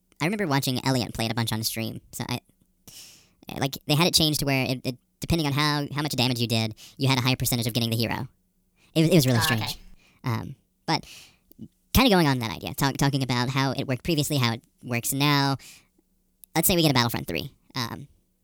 I remember watching Elliot play it a bunch on stream, so I like they had it changed to where it, it, depending on how, how much damage you did, you had a higher percentage of getting the hero. It was, it was really oh, strange. Okay. Um, but kind of going on that idea, talk, talking about how it worked previously, how it works now. Let's say we get a battlefront three. Um,